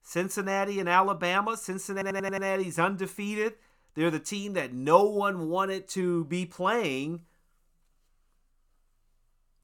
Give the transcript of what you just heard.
Cincinnati and Alabama. Cincinnati's undefeated. They're the team that no one wanted to be playing